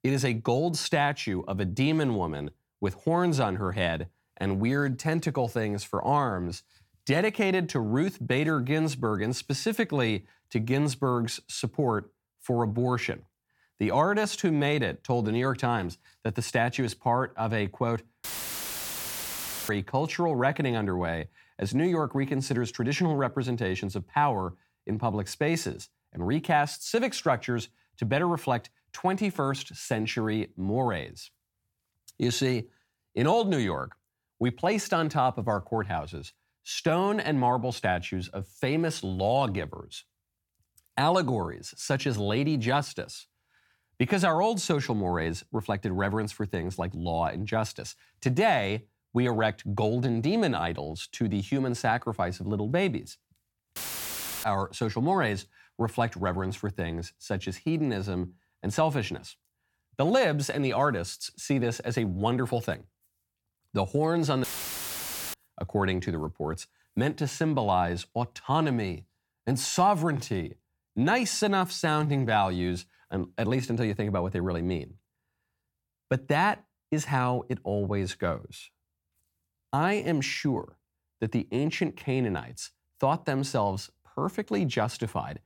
It is a gold statue of a demon woman with horns on her head and weird tentacle things for arms dedicated to Ruth Bader Ginsburg and specifically to Ginsburg's support for abortion. The artist who made it told the New York Times that the statue is part of a quote necessary cultural reckoning underway as New York reconsiders traditional representations of power in public spaces and recasts civic structures to better reflect 21st century mores. You see, in old New York, we placed on top of our courthouses stone and marble statues of famous lawgivers, allegories such as Lady Justice. Because our old social mores reflected reverence for things like law and justice. Today, we erect golden demon idols to the human sacrifice of little babies, our social mores reflect reverence for things such as hedonism and selfishness. The libs and the artists see this as a wonderful thing. The horns on the according to the reports, meant to symbolize autonomy and sovereignty, nice enough sounding values. And at least until you think about what they really mean. But that is how it always goes. I am sure that the ancient Canaanites thought themselves perfectly justified